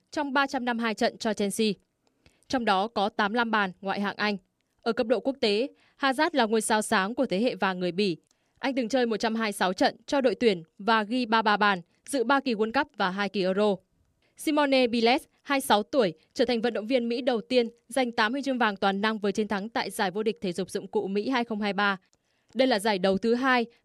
trong 352 trận cho Chelsea, trong đó có 85 bàn ngoại hạng Anh. Ở cấp độ quốc tế, Hazard là ngôi sao sáng của thế hệ vàng người Bỉ. Anh từng chơi 126 trận cho đội tuyển và ghi 33 bàn, dự 3 kỳ World Cup và 2 kỳ Euro. Simone Biles, 26 tuổi, trở thành vận động viên Mỹ đầu tiên giành 80 chương vàng toàn năng với chiến thắng tại Giải vô địch thể dục dụng cụ Mỹ 2023 đây là giải đấu thứ hai